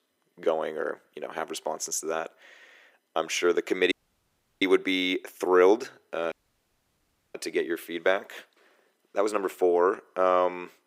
going, or you know, have responses to that. I'm sure the committee would be thrilled uh, to get your feedback. That was number four. Um,